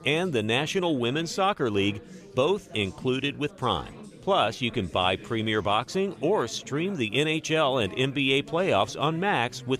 and the National Women's Soccer League, both included with Prime. Plus, you can buy Premier Boxing or stream the NHL and NBA playoffs on Max